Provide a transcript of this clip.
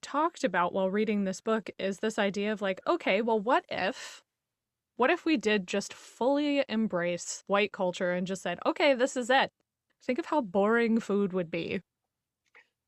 talked about while reading this book is this idea of like, okay, well, what if. What if we did just fully embrace white culture and just said, "Okay, this is it." Think of how boring food would be.